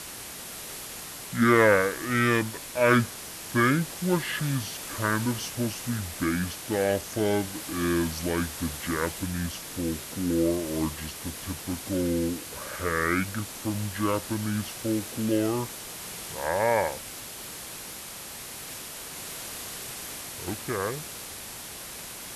Yeah, and I think what she's kind of supposed to be based off of is like the Japanese folklore or just the typical hag from Japanese folklore. Ah. Okay.